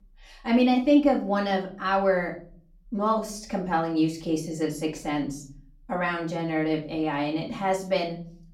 I mean I think of one of our most compelling use cases at six sense around generative AI and it has been